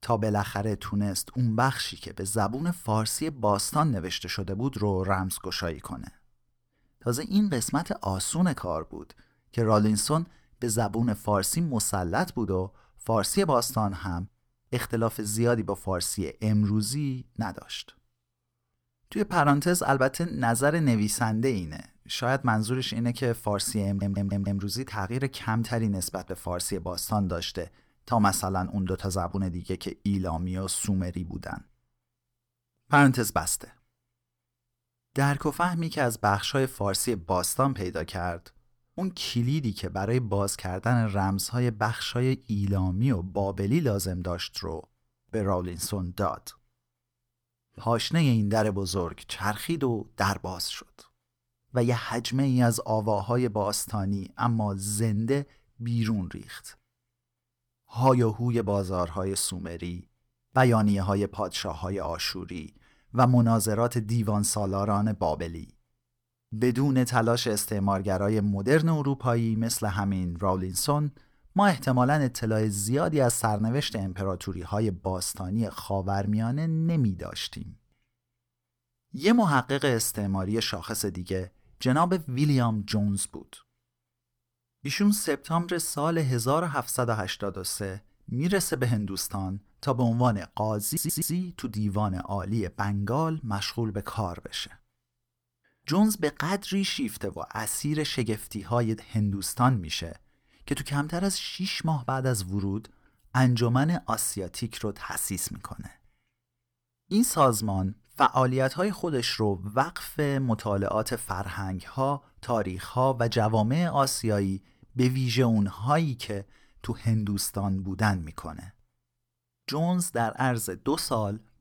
تا بالاخره تونست اون بخشی که به زبون فارسی باستان نوشته شده بود رو رمز گشایی کنه. تازه این قسمت آسون کار بود که رالینسون به زبون فارسی مسلط بود و فارسی باستان هم اختلاف زیادی با فارسی امروزی نداشت. توی پرانتز البته نظر نویسنده اینه. شاید منظورش اینه که فارسی امروزی تغییر کمتری نسبت به فارسی باستان داشته تا مثلا اون دو تا زبون دیگه که ایلامی و سومری بودن. پرانتز بسته. درک و فهمی که از بخش‌های فارسی باستان پیدا کرد، اون کلیدی که برای باز کردن رمزهای بخش‌های ایلامی و بابلی لازم داشت رو به راولینسون داد. پاشنه این در بزرگ چرخید و در باز شد و یه حجمه از آواهای باستانی اما زنده بیرون ریخت های و هوی بازارهای سومری، بیانیه های پادشاه های آشوری و مناظرات دیوانسالاران سالاران بابلی. بدون تلاش استعمارگرای مدرن اروپایی مثل همین راولینسون، ما احتمالا اطلاع زیادی از سرنوشت امپراتوری های باستانی خاورمیانه نمی داشتیم. یه محقق استعماری شاخص دیگه جناب ویلیام جونز بود ایشون سپتامبر سال 1783 میرسه به هندوستان تا به عنوان قاضی تو دیوان عالی بنگال مشغول به کار بشه. جونز به قدری شیفته و اسیر شگفتی های هندوستان میشه که تو کمتر از 6 ماه بعد از ورود انجمن آسیاتیک رو تأسیس میکنه. این سازمان فعالیت های خودش رو وقف مطالعات فرهنگها، تاریخها و جوامع آسیایی به ویژه اونهایی که تو هندوستان بودن میکنه جونز در عرض دو سال